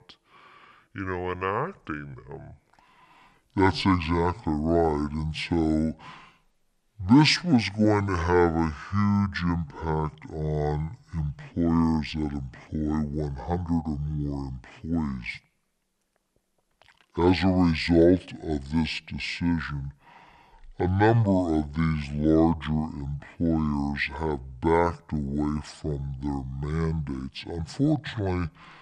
you know enacting them that's exactly right and so this was going to have a huge impact on employers that employ 100 or more employees as a result of this decision a number of these larger employers have backed away from their mandates. unfortunately,